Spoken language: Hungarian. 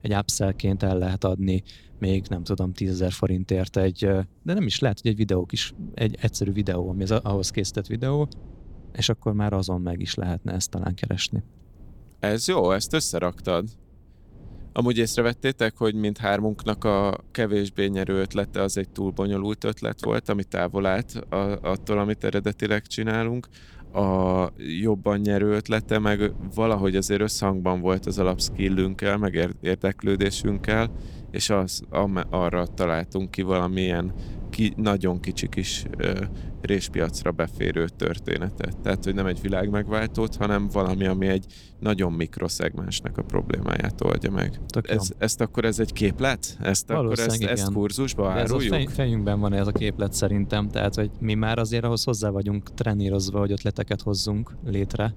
egy ápszelként egy el lehet adni még nem tudom, tízezer forintért, egy, uh, de nem is lehet, hogy egy videó, kis, egy egyszerű videó, ami az ahhoz készített videó, és akkor már azon meg is lehetne ezt talán keresni. Ez jó, ezt összeraktad. Amúgy észrevettétek, hogy mindhármunknak a kevésbé nyerő ötlete az egy túl bonyolult ötlet volt, ami távol állt attól, amit eredetileg csinálunk. A jobban nyerő ötlete meg valahogy azért összhangban volt az alapszkillünkkel, meg érdeklődésünkkel, és az arra találtunk ki valamilyen, ki, nagyon kicsik is réspiacra beférő történetet. Tehát, hogy nem egy világ hanem valami, ami egy nagyon mikroszegmensnek a problémáját oldja meg. Ezt, ezt akkor ez egy képlet? Ezt akkor ezt, ezt kurzusba ez fejünkben van ez a képlet szerintem. Tehát, hogy mi már azért ahhoz hozzá vagyunk trenírozva, hogy ötleteket hozzunk létre,